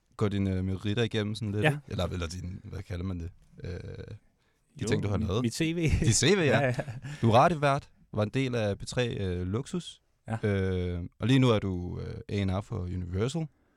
gå dine øh, ritter igennem sådan lidt. Ja. Eller, eller din, hvad kalder man det? Øh, de jo, tænkte, du har noget. Mit CV. Dit CV, ja. Du ja, ja. Du er radiovært. Var en del af B3 øh, Luxus. Ja. Øh, og lige nu er du øh, A&R for Universal.